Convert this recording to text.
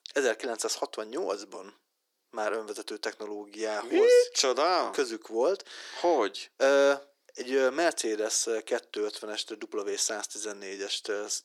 1968-ban, már önvezető technológiához Mi? közük volt. Hogy? Egy Mercedes 250-est, W114-est